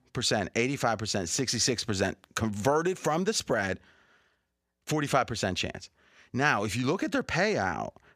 81%, 85%, 66% converted from the spread 45% chance now if you look at their payout